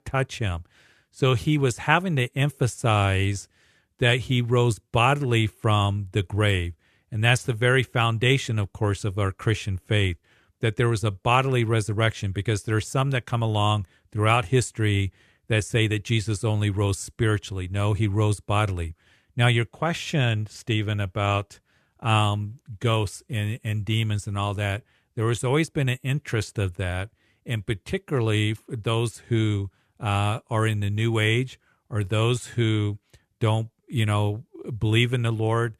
touch him. So he was having to emphasize that he rose bodily from the grave. And that's the very foundation, of course, of our Christian faith, that there was a bodily resurrection because there are some that come along throughout history. That say that Jesus only rose spiritually. No, he rose bodily. Now, your question, Stephen, about um, ghosts and, and demons and all that—there has always been an interest of that, and particularly for those who uh, are in the New Age or those who don't, you know, believe in the Lord.